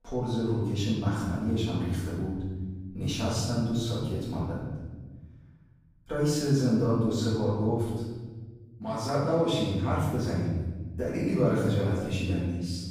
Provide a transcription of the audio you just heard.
پرز روکش مخملیش هم ریخته بود نشستند و ساکت ماندند رئیس زندان دو سه بار گفت معذب نباشین حرف بزنین دلیلی برای خجالت کشیدن نیست